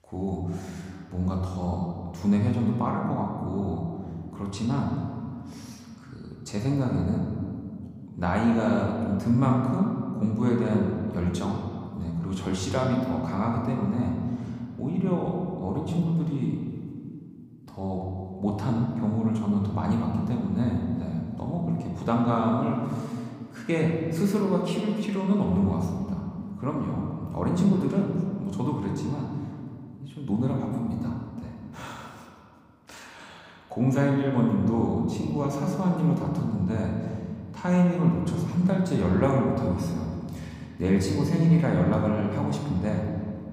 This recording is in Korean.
뭔가 더 두뇌 회전도 빠를 것 같고 그렇지만 그~ 제 생각에는 나이가 좀든 만큼 공부에 대한 열정 네 그리고 절실함이 더 강하기 때문에 오히려 어린 친구들이 더 못하는 경우를 저는 더 많이 봤기 때문에 네 너무 그렇게 부담감을 크게 스스로가 키울 필요는 없는 것 같습니다. 그럼요. 어린 친구들은, 뭐, 저도 그랬지만, 좀 노느라 바쁩니다. 네. 0411번 님도 친구와 사소한 일로 다퉜는데 타이밍을 놓쳐서 한 달째 연락을 못하고 있어요. 내일 친구 생일이라 연락을 하고 싶은데,